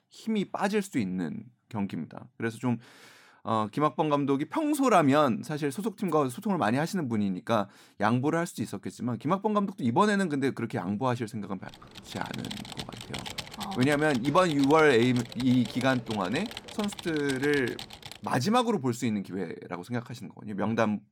힘이 빠질 수 있는 경기입니다. 그래서 좀, 어, 김학범 감독이 평소라면 사실 소속팀과 소통을 많이 하시는 분이니까 양보를 할수 있었겠지만, 김학범 감독도 이번에는 근데 그렇게 양보하실 생각은 받지 않은 것 같아요. 어. 왜냐하면 이번 6월이 기간 동안에 선수들을 마지막으로 볼수 있는 기회라고 생각하시는 거군요. 명단